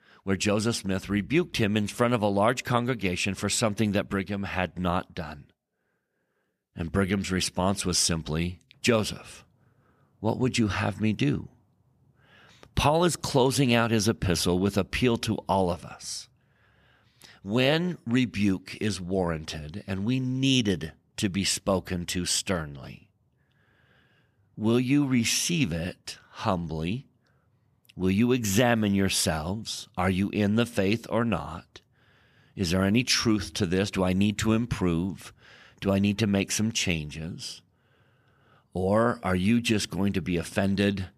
where joseph smith rebuked him in front of a large congregation for something that brigham had not done, and brigham's response was simply, "joseph, what would you have me do?" paul is closing out his epistle with appeal to all of us. when rebuke is warranted and we needed to be spoken to sternly, will you receive it humbly? Will you examine yourselves? Are you in the faith or not? Is there any truth to this? Do I need to improve? Do I need to make some changes? Or are you just going to be offended,